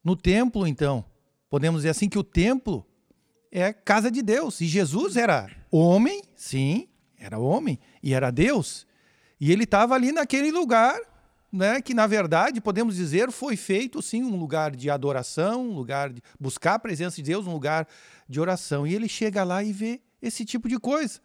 no templo, então, podemos dizer assim: que o templo é a casa de Deus. E Jesus era homem, sim, era homem e era Deus. E ele estava ali naquele lugar, né, que na verdade podemos dizer foi feito sim um lugar de adoração, um lugar de buscar a presença de Deus, um lugar de oração. E ele chega lá e vê esse tipo de coisa: